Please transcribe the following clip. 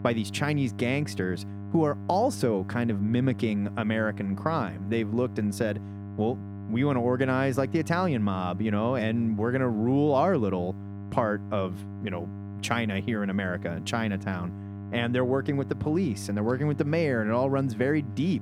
by these Chinese gangsters who are also kind of mimicking American crime. They've looked and said, well, we want to organize like the Italian mob, you know, and we're going to rule our little part of, you know, China here in America, Chinatown. And they're working with the police and they're working with the mayor, and it all runs very